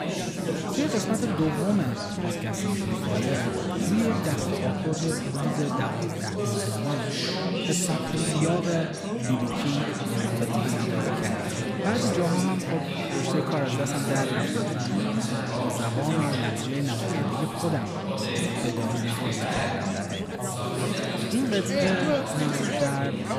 توی قسمت دوم پادکست آمپلیفایر روی یک دست آکورد بلوز دوازده میزانی به سبک و سیاق بی, بی کینگ به داه نوازی کردم بعضی جاها هم خب رشته کار از دستم در رفته و با زبان و لحجه نوازندگی خودم به داه نوازی کردم در حقیقت این قطعه در